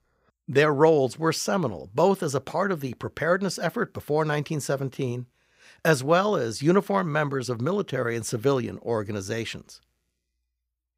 Their roles were seminal, both as a part of the preparedness effort before 1917, as well as uniformed members of military and civilian organizations.